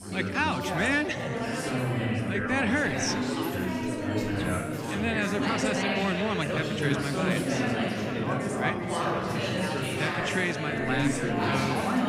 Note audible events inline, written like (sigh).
Like, ouch, man. (laughs) like that hurts. And then as I processed it more and more, I'm like, that betrays my bias. Right? That betrays my lack of